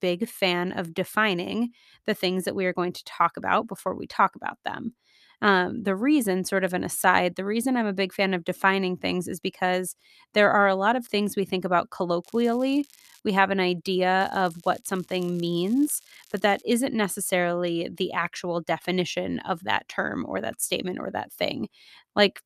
big fan of defining the things that we are going to talk about before we talk about them. Um, the reason, sort of an aside, the reason I'm a big fan of defining things is because there are a lot of things we think about colloquially. We have an idea of what something means, but that isn't necessarily the actual definition of that term or that statement or that thing. Like